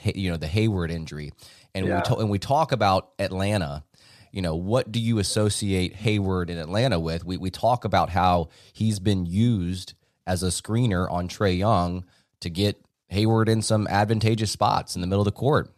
you know, the Hayward injury. And yeah. when we, to- when we talk about Atlanta, you know, what do you associate Hayward in Atlanta with? We, we talk about how he's been used, as a screener on Trey Young to get Hayward in some advantageous spots in the middle of the court